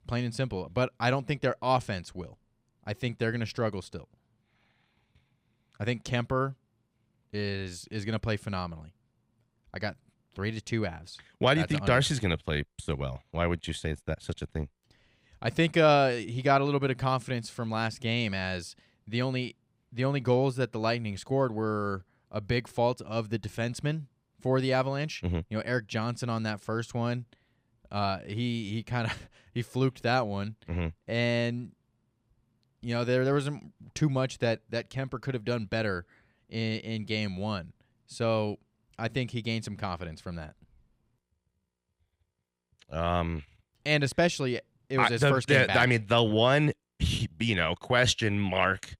Plain and simple, but I don't think their offense will. I think they're going to struggle still. I think Kemper is is going to play phenomenally. I got three to two abs. Why That's do you think under- Darcy's going to play so well? Why would you say it's that such a thing? I think uh, he got a little bit of confidence from last game. As the only the only goals that the Lightning scored were a big fault of the defenseman for the Avalanche. Mm-hmm. You know, Eric Johnson on that first one. Uh, he, he kind of he fluked that one mm-hmm. and you know there there wasn't too much that that kemper could have done better in, in game one so i think he gained some confidence from that um and especially it was his I, the, first game the, back. i mean the one you know question mark